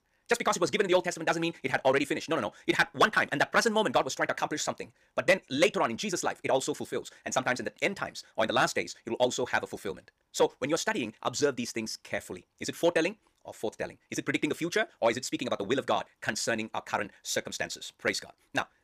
Just because it was given in the Old Testament doesn't mean it had already finished. No, no, no. It had one time, and that present moment, God was trying to accomplish something. But then later on in Jesus' life, it also fulfills. And sometimes in the end times or in the last days, it will also have a fulfillment. So when you are studying, observe these things carefully. Is it foretelling or forthtelling? Is it predicting the future or is it speaking about the will of God? concerning our current circumstances praise god now